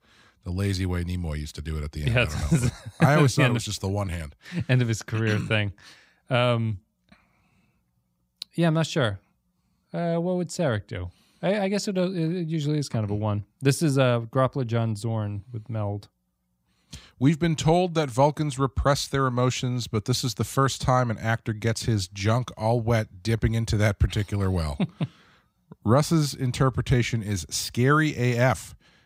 The lazy way Nimoy used to do it at the end. Yeah, I, don't know. The, I always thought of, it was just the one hand. End of his career thing. Um, yeah, I'm not sure. Uh, what would Sarek do? I, I guess it, it usually is kind of a one. This is a uh, Grappler John Zorn with meld. We've been told that Vulcans repress their emotions, but this is the first time an actor gets his junk all wet, dipping into that particular well. Russ's interpretation is scary AF